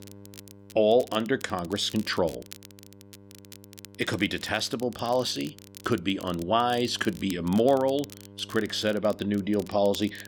all under Congress control. It could be detestable policy, could be unwise, could be immoral, as critics said about the New Deal policy,